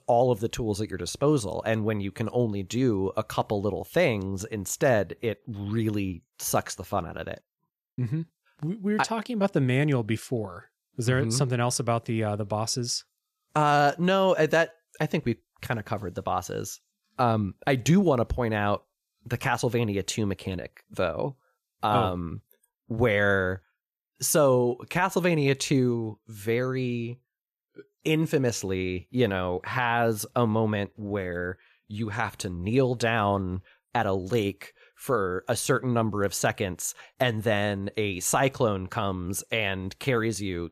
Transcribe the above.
all of the tools at your disposal. And when you can only do a couple little things instead, it really sucks the fun out of it. Mm-hmm. We were I, talking about the manual before. Is there mm-hmm. something else about the uh, the bosses? Uh, no, that, I think we kind of covered the bosses. Um, I do want to point out the Castlevania 2 mechanic, though, um, oh. where. So Castlevania 2 very infamously, you know, has a moment where you have to kneel down at a lake for a certain number of seconds and then a cyclone comes and carries you